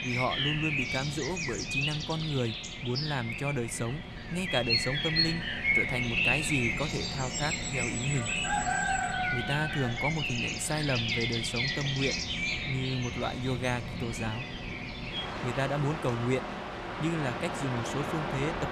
vì họ luôn luôn bị cám dỗ bởi trí năng con người muốn làm cho đời sống ngay cả đời sống tâm linh trở thành một cái gì có thể thao tác theo ý mình người ta thường có một hình ảnh sai lầm về đời sống tâm nguyện như một loại yoga kitô giáo người ta đã muốn cầu nguyện, như là cách dùng một số phương thế tập